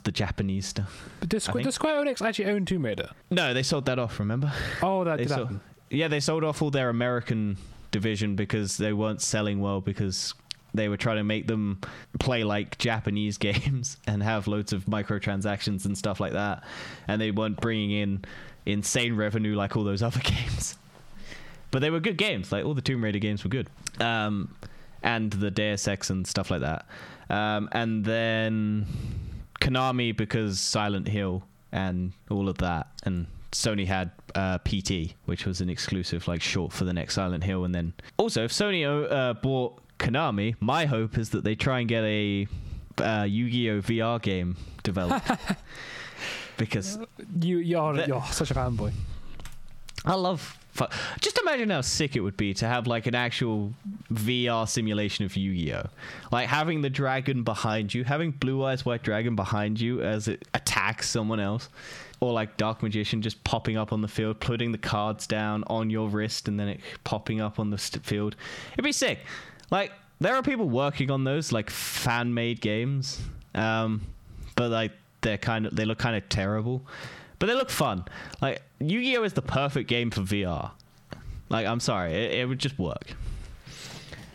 the Japanese stuff. But does, Squ- does Square Enix actually own Tomb Raider? No, they sold that off. Remember? Oh, that they did sold- yeah, they sold off all their American division because they weren't selling well because they were trying to make them play like Japanese games and have loads of microtransactions and stuff like that, and they weren't bringing in. Insane revenue, like all those other games, but they were good games. Like all the Tomb Raider games were good, um, and the Deus Ex and stuff like that. Um, and then Konami, because Silent Hill and all of that. And Sony had uh, PT, which was an exclusive, like short for the next Silent Hill. And then also, if Sony uh, bought Konami, my hope is that they try and get a uh, Yu Gi Oh VR game developed because. You, you're, the, you're such a fanboy. I love. Fun. Just imagine how sick it would be to have like an actual VR simulation of Yu Gi Oh! Like having the dragon behind you, having Blue Eyes White Dragon behind you as it attacks someone else, or like Dark Magician just popping up on the field, putting the cards down on your wrist, and then it popping up on the st- field. It'd be sick. Like, there are people working on those, like fan made games, um, but like they're kind of, they look kind of terrible. But they look fun. Like Yu Gi Oh is the perfect game for VR. Like I'm sorry, it, it would just work.